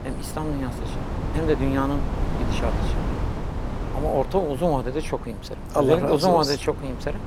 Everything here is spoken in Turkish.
hem İslam dünyası için hem de dünyanın gidişatı için. Ama orta uzun vadede çok iyimserim. Evet, uzun vadede çok iyimserim.